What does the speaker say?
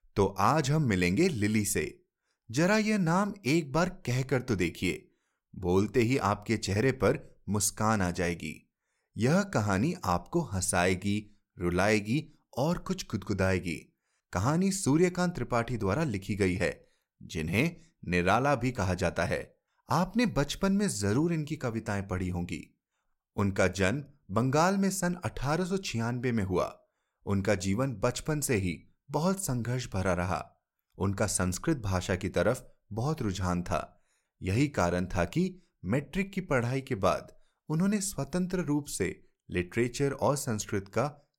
तो आज हम मिलेंगे लिली से जरा यह नाम एक बार कहकर तो देखिए बोलते ही आपके चेहरे पर मुस्कान आ जाएगी यह कहानी आपको हंसाएगी रुलाएगी और कुछ खुदगुदाएगी कहानी सूर्यकांत त्रिपाठी द्वारा लिखी गई है जिन्हें निराला भी कहा जाता है आपने बचपन में जरूर इनकी कविताएं पढ़ी होंगी उनका जन्म बंगाल में सन 1896 में हुआ उनका जीवन बचपन से ही बहुत संघर्ष भरा रहा उनका संस्कृत भाषा की तरफ बहुत रुझान था यही कारण था कि मैट्रिक की पढ़ाई के बाद उन्होंने स्वतंत्र रूप से लिटरेचर और संस्कृत का